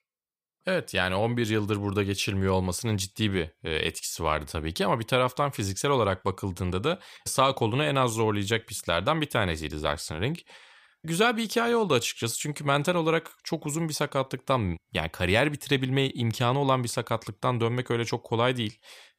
Evet yani 11 yıldır burada geçilmiyor olmasının ciddi bir etkisi vardı tabii ki... ...ama bir taraftan fiziksel olarak bakıldığında da... ...sağ kolunu en az zorlayacak pistlerden bir tanesiydi Zaksın Ring. Güzel bir hikaye oldu açıkçası çünkü mental olarak çok uzun bir sakatlıktan... ...yani kariyer bitirebilme imkanı olan bir sakatlıktan dönmek öyle çok kolay değil.